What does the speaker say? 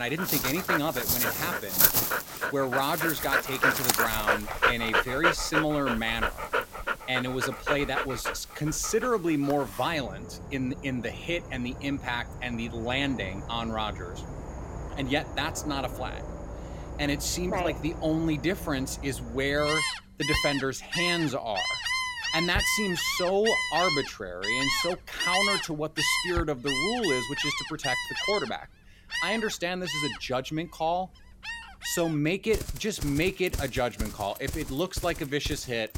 I didn't think anything of it when it happened, where Rogers got taken to the ground in a very similar manner, and it was a play that was considerably more violent in in the hit and the impact and the landing on Rogers. And yet, that's not a flag. And it seems right. like the only difference is where the defender's hands are. And that seems so arbitrary and so counter to what the spirit of the rule is, which is to protect the quarterback. I understand this is a judgment call. So make it just make it a judgment call. If it looks like a vicious hit,